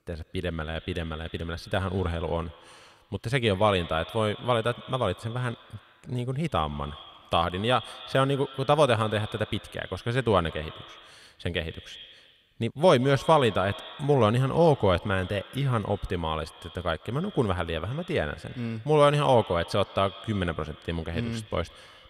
pidemmällä ja pidemmällä ja pidemmällä. Sitähän urheilu on. Mutta sekin on valinta, että voi valita, että mä valitsen vähän niin kuin hitaamman tahdin. Ja se on niin kuin, tavoitehan tehdä tätä pitkää, koska se tuo ne kehityks, sen kehityksen. Niin voi myös valita, että mulla on ihan ok, että mä en tee ihan optimaalisesti, että kaikki, mä nukun vähän liian vähän, mä tiedän sen. Mm. Mulla on ihan ok, että se ottaa 10 prosenttia mun kehityksestä mm. pois.